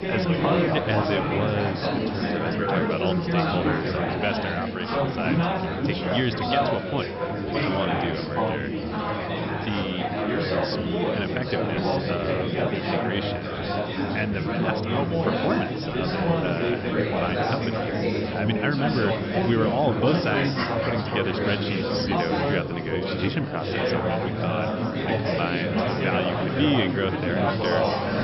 As hard as it was in terms of as we were talking about all the stakeholders on the investor operational side taking taking years to get to a point. To want to do a merger, the speed and effectiveness of the integration and the vast outperformance of it uh, and the combined company. I mean, I remember yeah. we were all both sides putting together spreadsheets, you know, throughout the negotiation process of what we thought the combined value could be and growth thereafter.